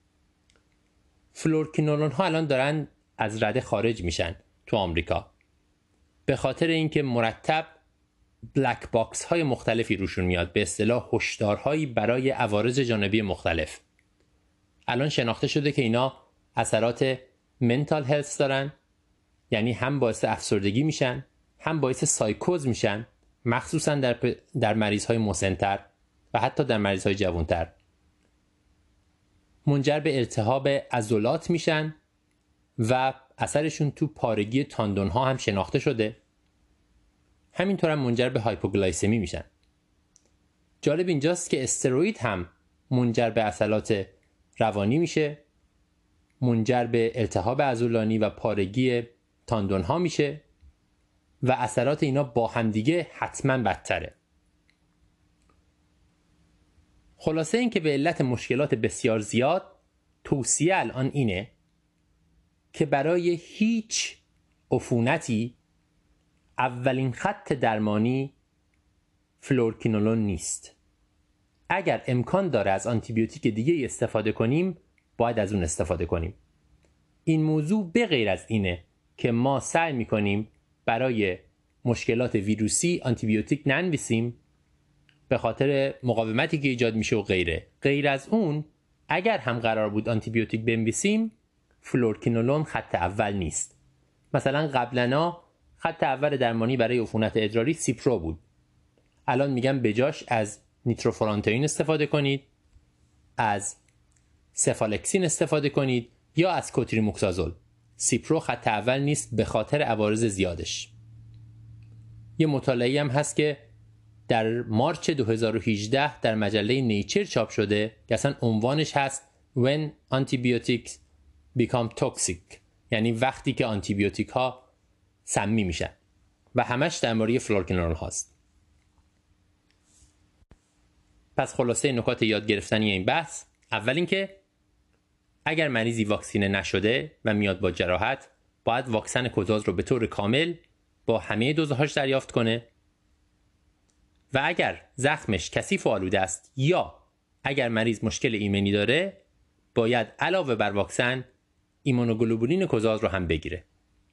فلوروکینولون ها الان دارن از رده خارج میشن تو آمریکا. به خاطر اینکه مرتب بلک باکس های مختلفی روشون میاد به اصطلاح هشدارهایی برای عوارض جانبی مختلف. الان شناخته شده که اینا اثرات منتال هلتس دارن یعنی هم باعث افسردگی میشن هم باعث سایکوز میشن. مخصوصا در, در مریض های مسنتر و حتی در مریض های جوونتر. منجر به ارتحاب ازولات میشن و اثرشون تو پارگی تاندون ها هم شناخته شده. همینطور هم منجر به هایپوگلایسمی میشن. جالب اینجاست که استروئید هم منجر به اصلات روانی میشه، منجر به ارتحاب ازولانی و پارگی تاندون ها میشه و اثرات اینا با همدیگه حتما بدتره خلاصه اینکه به علت مشکلات بسیار زیاد توصیه الان اینه که برای هیچ عفونتی اولین خط درمانی فلورکینولون نیست اگر امکان داره از آنتیبیوتیک دیگه استفاده کنیم باید از اون استفاده کنیم این موضوع به غیر از اینه که ما سعی می کنیم برای مشکلات ویروسی آنتی بیوتیک ننویسیم به خاطر مقاومتی که ایجاد میشه و غیره غیر از اون اگر هم قرار بود آنتی بیوتیک بنویسیم فلورکینولون خط اول نیست مثلا قبلنا خط اول درمانی برای عفونت ادراری سیپرو بود الان میگم بجاش از نیتروفرانتاین استفاده کنید از سفالکسین استفاده کنید یا از کوتریموکسازول سیپرو خط اول نیست به خاطر عوارض زیادش یه مطالعه هم هست که در مارچ 2018 در مجله نیچر چاپ شده که یعنی اصلا عنوانش هست When Antibiotics Become Toxic یعنی وقتی که بیوتیک ها سمی میشن و همش در مورد فلورکنرال هاست پس خلاصه نکات یاد گرفتنی یعنی این بحث اولین اینکه اگر مریضی واکسینه نشده و میاد با جراحت باید واکسن کزاز رو به طور کامل با همه دوزهاش دریافت کنه و اگر زخمش کثیف و آلوده است یا اگر مریض مشکل ایمنی داره باید علاوه بر واکسن ایمونوگلوبولین کوزاز رو هم بگیره.